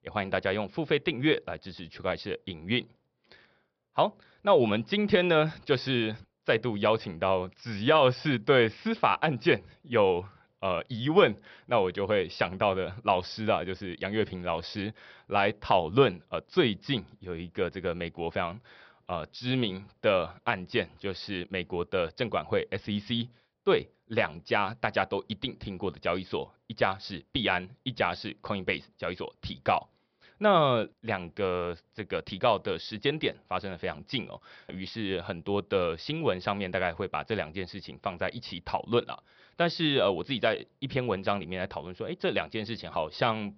。也欢迎大家用付费订阅来支持区块链的营运。好，那我们今天呢，就是再度邀请到，只要是对司法案件有。呃，疑问，那我就会想到的老师啊，就是杨月平老师来讨论。呃，最近有一个这个美国非常呃知名的案件，就是美国的证管会 SEC 对两家大家都一定听过的交易所，一家是币安，一家是 Coinbase 交易所提告。那两个这个提告的时间点发生的非常近哦，于是很多的新闻上面大概会把这两件事情放在一起讨论了。但是呃，我自己在一篇文章里面来讨论说，诶、欸，这两件事情好像